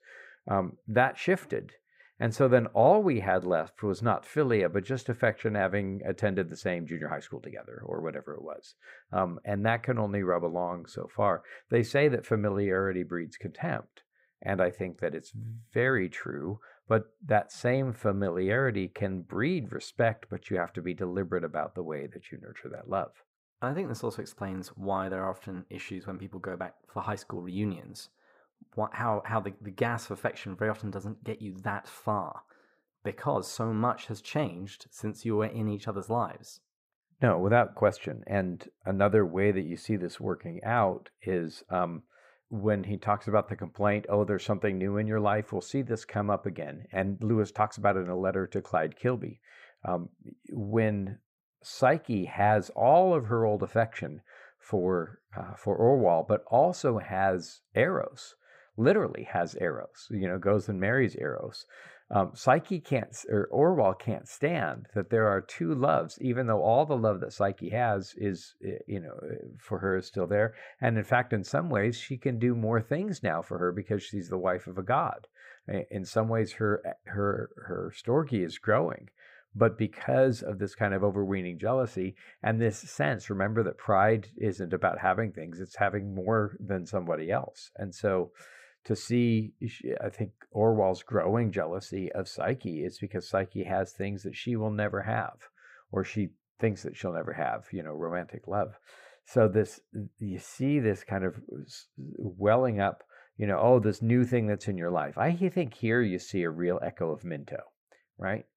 um, that shifted. And so then all we had left was not philia, but just affection having attended the same junior high school together or whatever it was. Um, and that can only rub along so far. They say that familiarity breeds contempt. And I think that it's very true. But that same familiarity can breed respect, but you have to be deliberate about the way that you nurture that love. I think this also explains why there are often issues when people go back for high school reunions. What, how how the, the gas of affection very often doesn't get you that far because so much has changed since you were in each other's lives. No, without question. And another way that you see this working out is. Um, when he talks about the complaint, oh, there's something new in your life, we'll see this come up again. And Lewis talks about it in a letter to Clyde Kilby. Um, when Psyche has all of her old affection for uh, for Orwal, but also has Eros. Literally has Eros, you know, goes and marries Eros. Um, Psyche can't, or Orwell can't stand that there are two loves, even though all the love that Psyche has is you know for her is still there. And in fact, in some ways, she can do more things now for her because she's the wife of a god. In some ways, her her her storky is growing. But because of this kind of overweening jealousy and this sense, remember that pride isn't about having things, it's having more than somebody else. And so to see i think orwell's growing jealousy of psyche is because psyche has things that she will never have or she thinks that she'll never have you know romantic love so this you see this kind of welling up you know oh this new thing that's in your life i think here you see a real echo of minto right